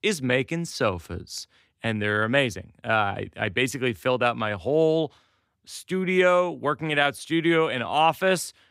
is making sofas, and they're amazing. Uh, I, I basically filled out my whole studio, working it out studio and office